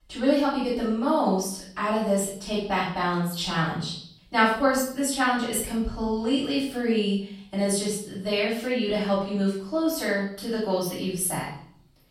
to really help you get the most out of this Take Back Balance challenge. Now, of course, this challenge is completely free and is just there for you to help you move closer to the goals that you've set.